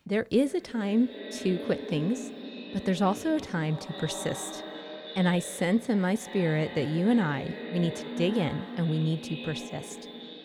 there is a time to quit things, but there's also a time to persist. And I sense in my spirit that you and I, we need to dig in and we need to persist